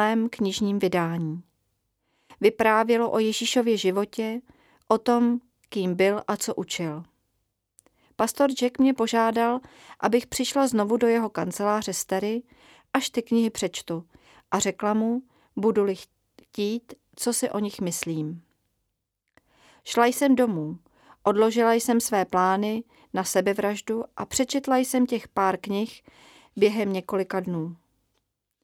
knižním vydání. Vyprávělo o Ježíšově životě, o tom, Kým byl a co učil. Pastor Jack mě požádal, abych přišla znovu do jeho kanceláře stary, až ty knihy přečtu, a řekla mu: Budu-li chtít, co si o nich myslím. Šla jsem domů, odložila jsem své plány na sebevraždu a přečetla jsem těch pár knih během několika dnů.